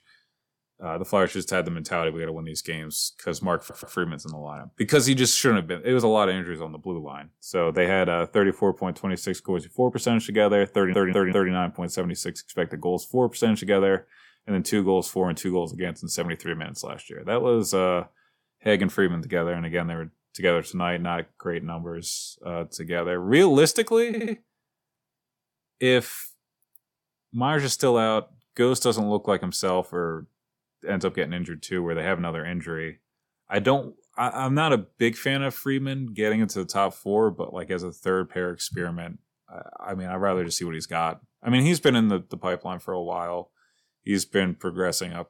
uh, the Flyers just had the mentality we got to win these games because Mark Freeman's in the lineup. Because he just shouldn't have been. It was a lot of injuries on the blue line. So they had uh, 34.26 goals, four percentage together, 39.76 expected goals, four percentage together. And then two goals, four, and two goals against in seventy-three minutes last year. That was Hag uh, and Freeman together, and again they were together tonight. Not great numbers uh, together. Realistically, if Myers is still out, Ghost doesn't look like himself, or ends up getting injured too, where they have another injury. I don't. I, I'm not a big fan of Freeman getting into the top four, but like as a third pair experiment, I, I mean, I'd rather just see what he's got. I mean, he's been in the, the pipeline for a while. He's been progressing up